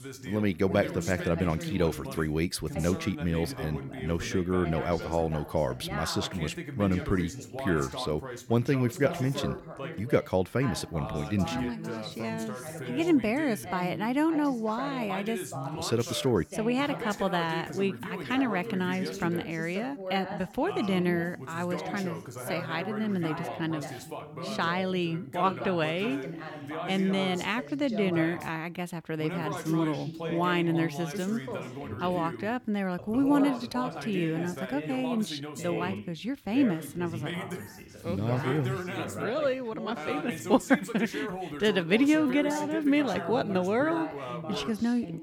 Let me go back to the fact that I've been on keto for three weeks with no cheat meals and no sugar, no alcohol, no carbs. My system was running pretty pure. So one thing we forgot to mention: you got called famous at one point, didn't you? Oh my gosh, yes. I get embarrassed by it, and I don't know why. I just we'll set up the story. So we had a couple that we I kind of recognized from the area. At, before the dinner, I was trying to say hi to them, and they just kind of shyly walked away and then after the dinner i guess after they've had some little wine in their system i walked up and they were like well we wanted to talk to you and i was like okay and she, the wife goes you're famous and i was like oh, not really not really what am i famous for did a video get out of me like what in the world and she goes no you,